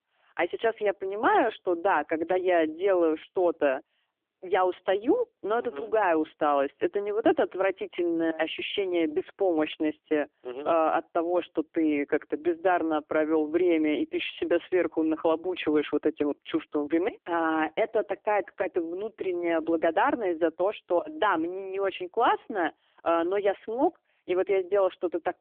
А сейчас я понимаю, что да, когда я делаю что-то... Я устаю, но это mm-hmm. другая усталость. Это не вот это отвратительное ощущение беспомощности mm-hmm. а, от того, что ты как-то бездарно провел время и ты себя сверху нахлобучиваешь вот этим чувством вины. А, это такая какая-то внутренняя благодарность за то, что, да, мне не очень классно, а, но я смог. И вот я сделала что-то